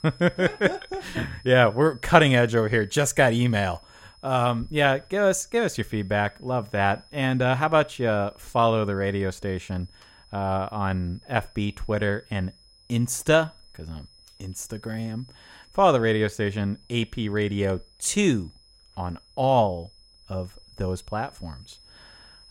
yeah, we're cutting edge over here. Just got email. Um, yeah, give us give us your feedback. Love that. And uh, how about you follow the radio station uh, on FB, Twitter, and Insta because I'm Instagram. Follow the radio station AP Radio Two on all of those platforms.